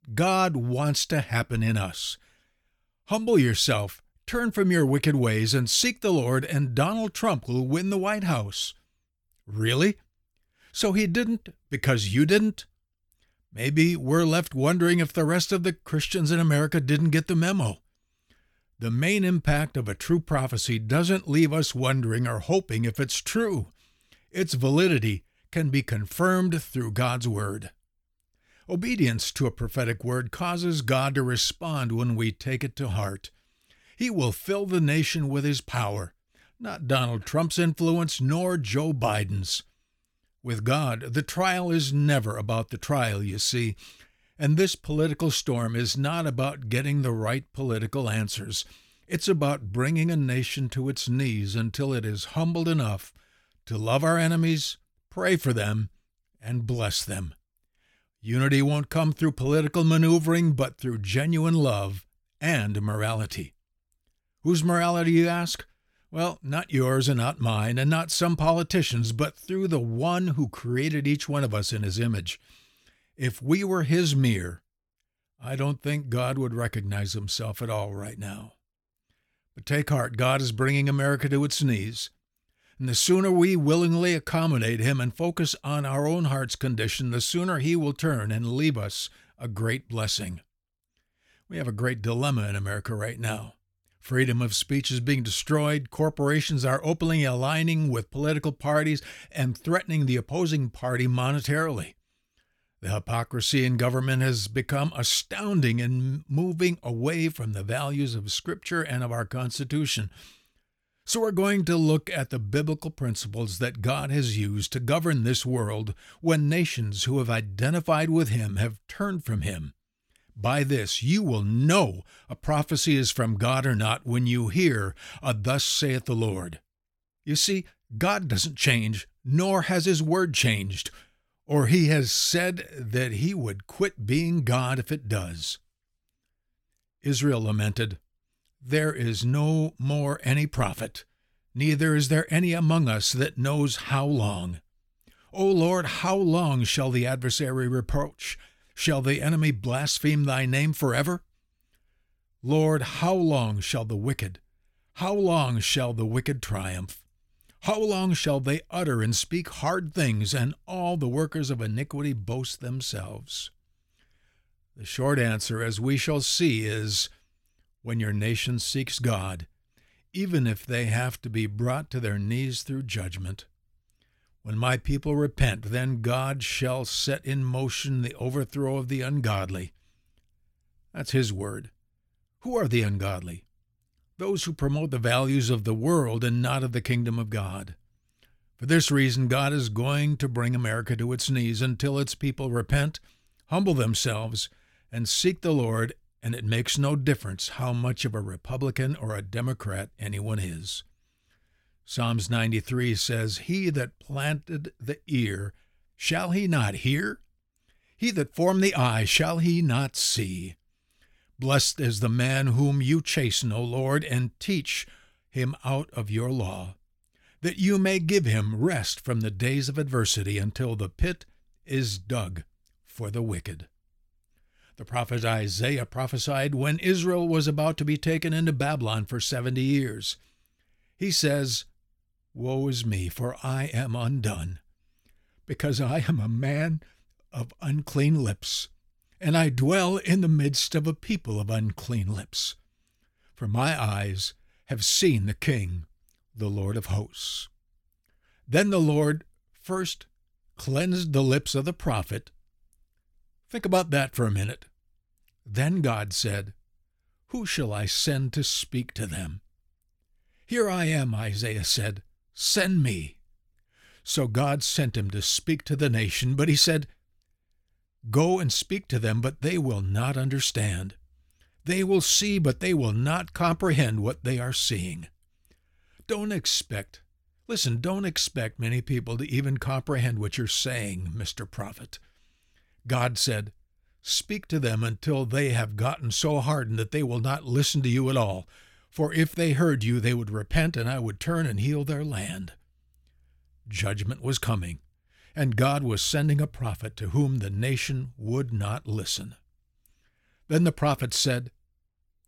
God wants to happen in us. Humble yourself, turn from your wicked ways, and seek the Lord, and Donald Trump will win the White House. Really? So he didn't because you didn't? Maybe we're left wondering if the rest of the Christians in America didn't get the memo. The main impact of a true prophecy doesn't leave us wondering or hoping if it's true. Its validity can be confirmed through God's Word. Obedience to a prophetic word causes God to respond when we take it to heart. He will fill the nation with his power not Donald Trump's influence, nor Joe Biden's. With God, the trial is never about the trial, you see. And this political storm is not about getting the right political answers. It's about bringing a nation to its knees until it is humbled enough to love our enemies, pray for them, and bless them. Unity won't come through political maneuvering, but through genuine love and morality. Whose morality, you ask? Well, not yours and not mine and not some politicians, but through the one who created each one of us in his image. If we were his mirror, I don't think God would recognize himself at all right now. But take heart, God is bringing America to its knees. And the sooner we willingly accommodate him and focus on our own heart's condition, the sooner he will turn and leave us a great blessing. We have a great dilemma in America right now. Freedom of speech is being destroyed. Corporations are openly aligning with political parties and threatening the opposing party monetarily. The hypocrisy in government has become astounding in moving away from the values of Scripture and of our Constitution. So, we're going to look at the biblical principles that God has used to govern this world when nations who have identified with Him have turned from Him. By this you will know a prophecy is from God or not when you hear, a thus saith the Lord. You see, God doesn't change, nor has his word changed, or he has said that he would quit being God if it does. Israel lamented, there is no more any prophet, neither is there any among us that knows how long. O Lord, how long shall the adversary reproach? Shall the enemy blaspheme thy name forever? Lord, how long shall the wicked, how long shall the wicked triumph? How long shall they utter and speak hard things, and all the workers of iniquity boast themselves? The short answer, as we shall see, is when your nation seeks God, even if they have to be brought to their knees through judgment. When my people repent, then God shall set in motion the overthrow of the ungodly. That's his word. Who are the ungodly? Those who promote the values of the world and not of the kingdom of God. For this reason, God is going to bring America to its knees until its people repent, humble themselves, and seek the Lord, and it makes no difference how much of a Republican or a Democrat anyone is. Psalms 93 says, He that planted the ear, shall he not hear? He that formed the eye, shall he not see? Blessed is the man whom you chasten, O Lord, and teach him out of your law, that you may give him rest from the days of adversity until the pit is dug for the wicked. The prophet Isaiah prophesied when Israel was about to be taken into Babylon for seventy years. He says, Woe is me, for I am undone, because I am a man of unclean lips, and I dwell in the midst of a people of unclean lips, for my eyes have seen the King, the Lord of hosts. Then the Lord first cleansed the lips of the prophet. Think about that for a minute. Then God said, Who shall I send to speak to them? Here I am, Isaiah said. Send me. So God sent him to speak to the nation, but he said, Go and speak to them, but they will not understand. They will see, but they will not comprehend what they are seeing. Don't expect, listen, don't expect many people to even comprehend what you are saying, Mr. Prophet. God said, Speak to them until they have gotten so hardened that they will not listen to you at all. For if they heard you, they would repent, and I would turn and heal their land. Judgment was coming, and God was sending a prophet to whom the nation would not listen. Then the prophet said,